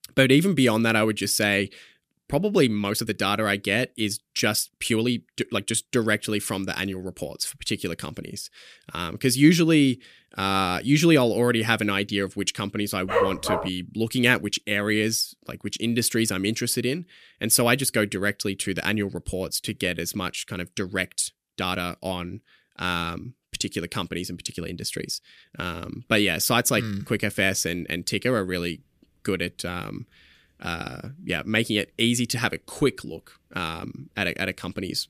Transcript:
But even beyond that, I would just say probably most of the data I get is just purely like just directly from the annual reports for particular companies, because um, usually, uh, usually I'll already have an idea of which companies I want to be looking at, which areas, like which industries I'm interested in, and so I just go directly to the annual reports to get as much kind of direct data on um, particular companies and particular industries. Um, but yeah, sites so like mm. QuickFS and and Ticker are really good at um, uh, yeah making it easy to have a quick look um, at, a, at a company's